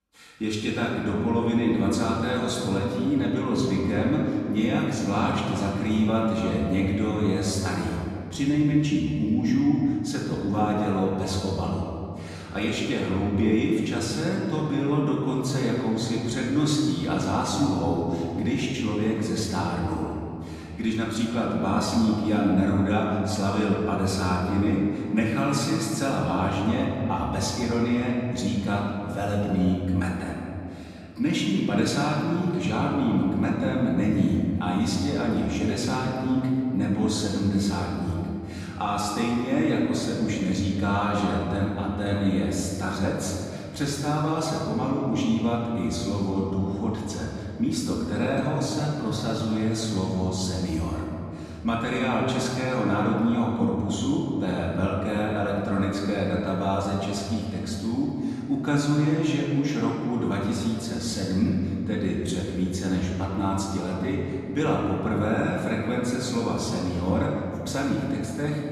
Ještě tak do poloviny 20. století nebylo zvykem nějak zvlášť zakrývat, že někdo je starý. Při nejmenším u mužů se to uvádělo bez obalu. A ještě hlouběji v čase to bylo dokonce jakousi předností a zásluhou, když člověk zestárnul. Když například básník Jan Neruda slavil padesátiny, nechal si zcela vážně a bez ironie říkat velebný kmete. Dnešní padesátník žádným kmetem není a jistě ani šedesátník nebo sedmdesátník. A stejně jako se už neříká, že ten a ten je stařec, přestává se pomalu užívat i slovo důchodce, místo kterého se prosazuje slovo senior. Materiál Českého národního korpusu, té velké elektronické databáze českých textů, ukazuje, že už roku 2007, tedy před více než 15 lety, byla poprvé frekvence slova senior v psaných textech